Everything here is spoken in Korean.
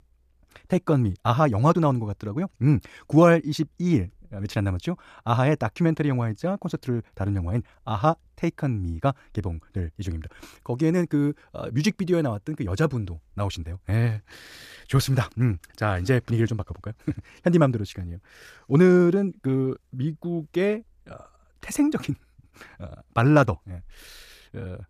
테이컨미 아하 영화도 나오는 것 같더라고요 음, 9월 22일 아, 며칠 안 남았죠 아하의 다큐멘터리 영화이자 콘서트를 다룬 영화인 아하 테이컨미가 개봉될 예정입니다 거기에는 그 아, 뮤직비디오에 나왔던 그 여자분도 나오신대요 에이, 좋습니다 음, 자 이제 분위기를 좀 바꿔볼까요 현디맘대로 시간이에요 오늘은 그 미국의 태생적인 어, 발라더 예.